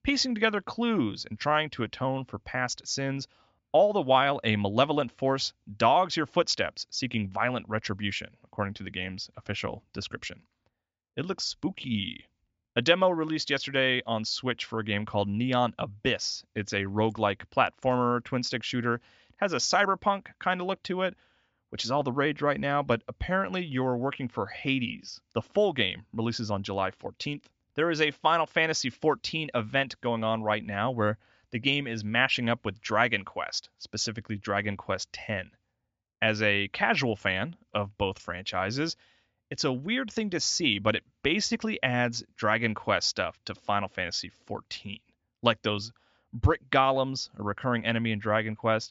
piecing together clues and trying to atone for past sins, all the while a malevolent force dogs your footsteps, seeking violent retribution, according to the game's official description. It looks spooky. A demo released yesterday on Switch for a game called Neon Abyss. It's a roguelike platformer twin stick shooter, it has a cyberpunk kind of look to it. Which is all the rage right now, but apparently you're working for Hades. The full game releases on July 14th. There is a Final Fantasy XIV event going on right now where the game is mashing up with Dragon Quest, specifically Dragon Quest X. As a casual fan of both franchises, it's a weird thing to see, but it basically adds Dragon Quest stuff to Final Fantasy XIV, like those brick golems, a recurring enemy in Dragon